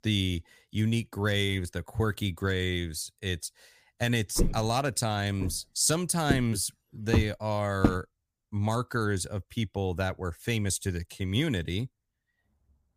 the unique graves, the quirky graves. It's and it's a lot of times. Sometimes. They are markers of people that were famous to the community,